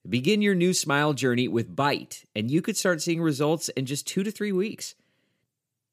Begin your new smile journey with Bite, and you could start seeing results in just two to three weeks.